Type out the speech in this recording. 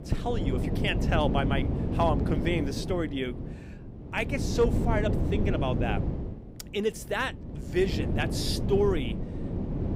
tell you if you can't tell by my how I'm conveying the story to you. I get so fired up thinking about that. And it's that vision, that story